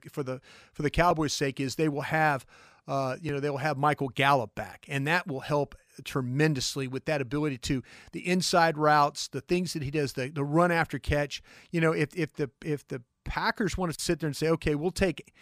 for the for the Cowboys' sake is they will have uh, you know they will have Michael Gallup back, and that will help. Tremendously with that ability to the inside routes, the things that he does, the, the run after catch. You know, if, if the if the Packers want to sit there and say, okay, we'll take